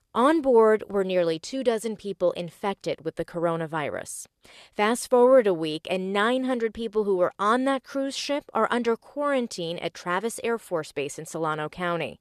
On board were nearly two dozen people infected with the coronavirus. Fast forward a week, and 900 people who were on that cruise ship are under quarantine at Travis Air Force Base in Solano County.